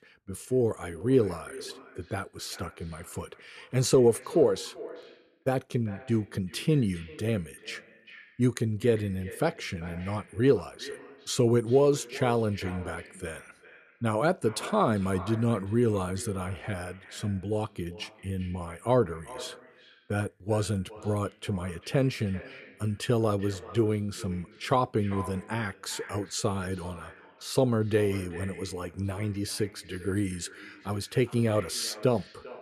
before I realized that that was stuck in my foot. And so, of course, that can do continued damage. You can get an infection and not realize it. So it was challenging back then. Now, at the time, I did not realize that I had some blockage in my arteries. That wasn't brought to my attention until I was doing some chopping with an axe outside on a summer day when it was like 96 degrees. I was taking out a stump